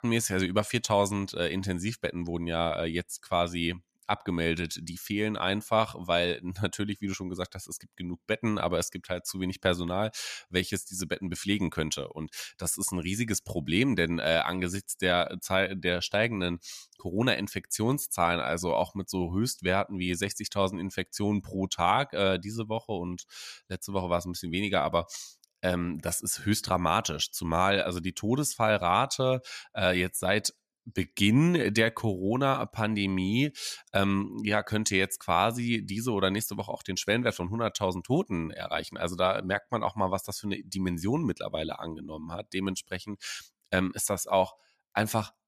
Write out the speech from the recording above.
also über 4000 äh, Intensivbetten wurden ja äh, jetzt quasi, abgemeldet, Die fehlen einfach, weil natürlich, wie du schon gesagt hast, es gibt genug Betten, aber es gibt halt zu wenig Personal, welches diese Betten bepflegen könnte. Und das ist ein riesiges Problem, denn äh, angesichts der, der steigenden Corona-Infektionszahlen, also auch mit so Höchstwerten wie 60.000 Infektionen pro Tag, äh, diese Woche und letzte Woche war es ein bisschen weniger, aber ähm, das ist höchst dramatisch. Zumal also die Todesfallrate äh, jetzt seit... Beginn der Corona-Pandemie ähm, ja, könnte jetzt quasi diese oder nächste Woche auch den Schwellenwert von 100.000 Toten erreichen. Also da merkt man auch mal, was das für eine Dimension mittlerweile angenommen hat. Dementsprechend ähm, ist das auch einfach